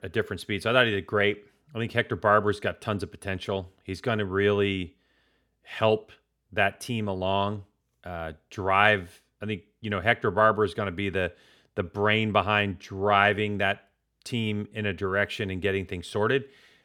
a different speed. So I thought he did great i think hector barber's got tons of potential he's going to really help that team along uh, drive i think you know hector barber is going to be the the brain behind driving that team in a direction and getting things sorted